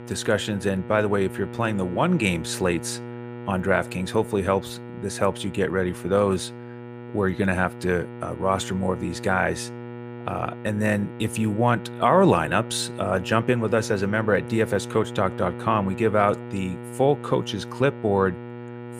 discussions. And by the way, if you're playing the one game slates on DraftKings, hopefully helps this helps you get ready for those where you're going to have to uh, roster more of these guys. Uh, and then if you want our lineups uh, jump in with us as a member at dfscoachtalk.com we give out the full coaches clipboard